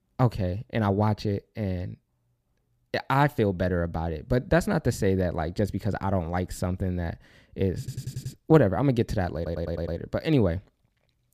okay, and I watch it and I feel better about it. But that's not to say that like just because I don't like something that is whatever. I'm going to get to that later. But anyway,